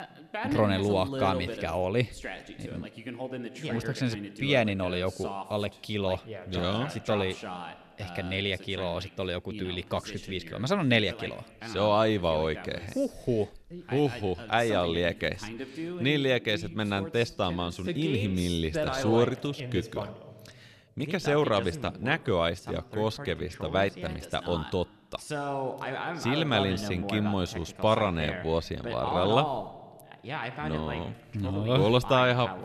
droneluokkaa, mitkä oli. Niin, muistaakseni se pienin oli joku alle kilo... Sitten sit oli ehkä neljä kiloa, sitten oli joku tyyli 25 kiloa. Mä sanon neljä kiloa. Se on aivan oikein. Huhu. Huhu, äijä liekeissä. Niin liekeissä, että mennään testaamaan sun inhimillistä suorituskykyä. Mikä seuraavista näköaistia koskevista väittämistä on totta? Silmälinssin kimmoisuus paranee vuosien varrella. No, no, kuulostaa ihan